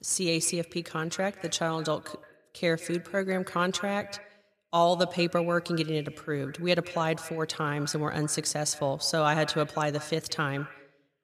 cacfp contract the child and adult care food program contract all the paperwork and getting it approved we had applied four times and were unsuccessful so i had to apply the fifth time